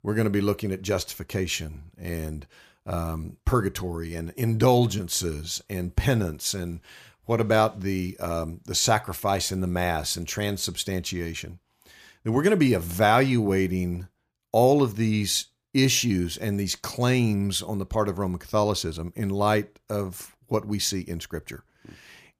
we're going to be looking at justification and um, purgatory and indulgences and penance and. What about the um, the sacrifice in the mass and transubstantiation? And we're going to be evaluating all of these issues and these claims on the part of Roman Catholicism in light of what we see in Scripture,